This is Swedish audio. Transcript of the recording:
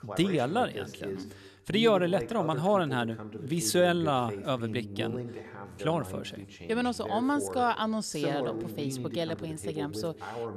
delar egentligen. Mm. För det gör det lättare om man har den här visuella överblicken klar för sig. Jag menar också, om man ska annonsera då på Facebook eller på Instagram, så